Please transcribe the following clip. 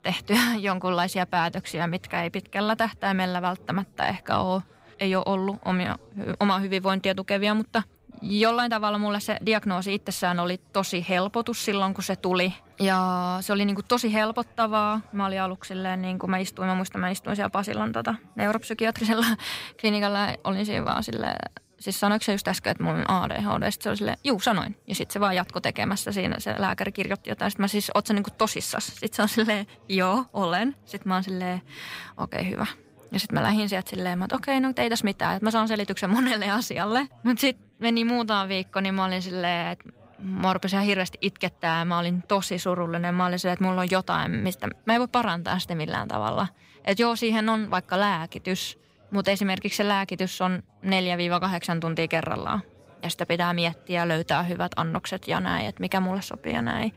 tehtyä jonkunlaisia päätöksiä, mitkä ei pitkällä tähtäimellä välttämättä ehkä ole ei ole ollut omia, omaa hyvinvointia tukevia, mutta jollain tavalla mulle se diagnoosi itsessään oli tosi helpotus silloin, kun se tuli. Ja se oli niinku tosi helpottavaa. Mä olin aluksi silleen, niin kuin mä istuin, mä muistin, mä istuin siellä Pasilan, tota, neuropsykiatrisella klinikalla, olin siinä vaan silleen... Siis sanoiko se just äsken, että mun ADHD, sitten se oli silleen, juu, sanoin. Ja sitten se vaan jatko tekemässä siinä, se lääkäri kirjoitti jotain. Sitten mä siis, ootko niinku tosissas? Sitten se on silleen, joo, olen. Sitten mä olen okei, hyvä. Ja sitten mä lähin sieltä silleen, että okei, no et ei tässä mitään, että mä saan selityksen monelle asialle. Mutta sitten meni muutama viikko, niin mä olin silleen, että ihan hirveästi itkettää, ja mä olin tosi surullinen, mä olin että mulla on jotain, mistä mä en voi parantaa sitä millään tavalla. Että joo, siihen on vaikka lääkitys, mutta esimerkiksi se lääkitys on 4-8 tuntia kerrallaan, ja sitä pitää miettiä, ja löytää hyvät annokset ja näin, että mikä mulle sopii ja näin.